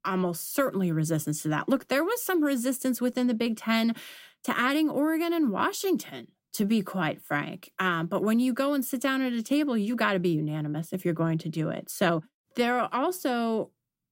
almost certainly resistance to that look there was some resistance within the big ten to adding oregon and washington to be quite frank um, but when you go and sit down at a table you got to be unanimous if you're going to do it so there are also